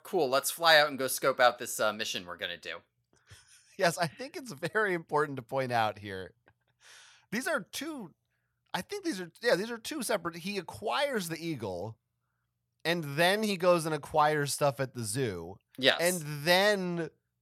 Cool, let's fly out and go scope out this uh, mission we're gonna do." Yes, I think it's very important to point out here. These are two, I think these are, yeah, these are two separate. He acquires the eagle, and then he goes and acquires stuff at the zoo. Yes. And then